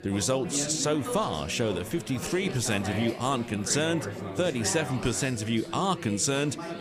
The results so far show that 53% of you aren't concerned, 37% of you are concerned,